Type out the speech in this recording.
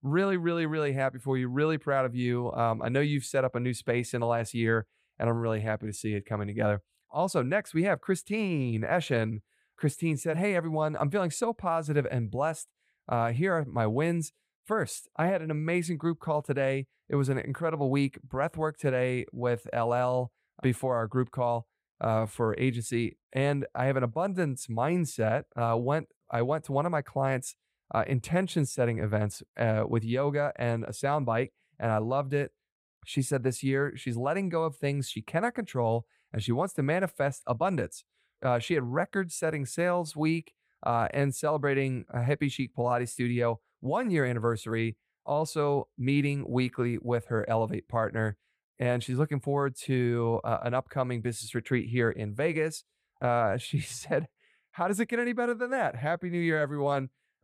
Really, really, really happy for you. Really proud of you. Um, I know you've set up a new space in the last year, and I'm really happy to see it coming together. Also, next we have Christine Eshen. Christine said, "Hey, everyone, I'm feeling so positive and blessed. Uh, here are my wins. First, I had an amazing group call today. It was an incredible week. Breathwork today with LL before our group call uh, for agency, and I have an abundance mindset. Uh, went I went to one of my clients." Uh, Intention setting events uh, with yoga and a sound bike. And I loved it. She said this year she's letting go of things she cannot control and she wants to manifest abundance. Uh, she had record setting sales week uh, and celebrating a hippie chic Pilates studio one year anniversary, also meeting weekly with her Elevate partner. And she's looking forward to uh, an upcoming business retreat here in Vegas. Uh, she said, How does it get any better than that? Happy New Year, everyone.